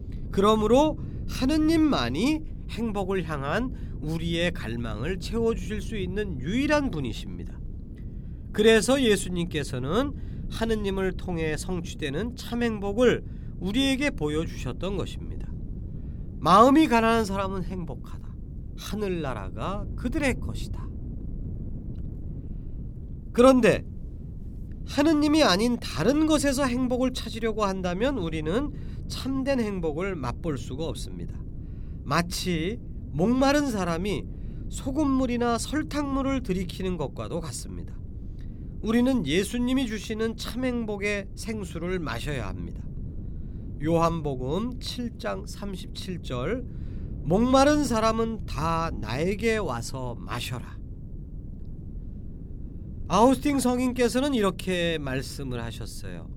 그러므로 하느님만이 행복을 향한 우리의 갈망을 채워주실 수 있는 유일한 분이십니다. 그래서 예수님께서는 하느님을 통해 성취되는 참행복을 우리에게 보여주셨던 것입니다. 마음이 가난한 사람은 행복하다. 하늘나라가 그들의 것이다. 그런데 하느님이 아닌 다른 것에서 행복을 찾으려고 한다면 우리는 참된 행복을 맛볼 수가 없습니다. 마치 목마른 사람이 소금물이나 설탕물을 들이키는 것과도 같습니다. 우리는 예수님이 주시는 참 행복의 생수를 마셔야 합니다. 요한복음 7장 37절 "목마른 사람은 다 나에게 와서 마셔라. 아우스팅 성인께서는 이렇게 말씀을 하셨어요.